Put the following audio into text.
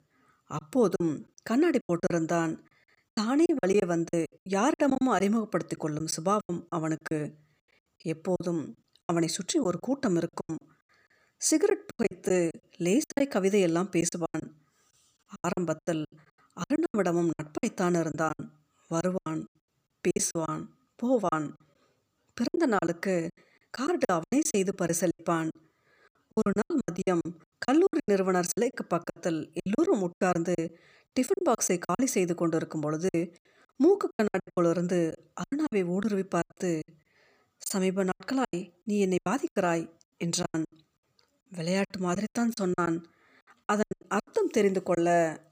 அப்போதும் கண்ணாடி போட்டிருந்தான் தானே வழியே வந்து யாரிடமும் அறிமுகப்படுத்திக் கொள்ளும் சுபாவம் அவனுக்கு எப்போதும் அவனை சுற்றி ஒரு கூட்டம் இருக்கும் சிகரெட் புகைத்து லேசாய் கவிதையெல்லாம் பேசுவான் ஆரம்பத்தில் அருணாவிடமும் இருந்தான் வருவான் பேசுவான் போவான் பிறந்த நாளுக்கு கார்டு அவனே செய்து பரிசளிப்பான் ஒரு நாள் மதியம் கல்லூரி நிறுவனர் சிலைக்கு பக்கத்தில் எல்லோரும் உட்கார்ந்து டிஃபன் பாக்ஸை காலி செய்து கொண்டிருக்கும் பொழுது மூக்கு கண்ணாடிக்குள் இருந்து அருணாவை ஊடுருவி பார்த்து சமீப நாட்களாய் நீ என்னை பாதிக்கிறாய் என்றான் விளையாட்டு மாதிரித்தான் சொன்னான் அதன் அர்த்தம் தெரிந்து கொள்ள